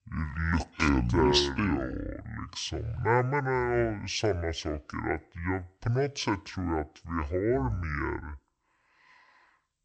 lukter och liksom, nej menar jag, mm. såna saker. att jag På något sätt tror jag att vi har mm. mer